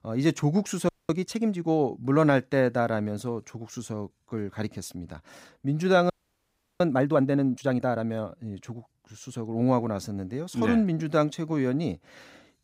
이제 조국수석이 책임지고 물러날 때다라면서 조국수석을 가리켰습니다. 민주당은 말도 안 되는 주장이다라며 조국수석을 옹호하고 나섰는데요. 서른민주당 최고위원이